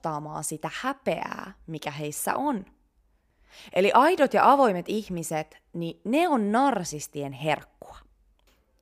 sitä häpeää, mikä heissä on. Eli aidot ja avoimet ihmiset, niin ne on narsistien herkkua.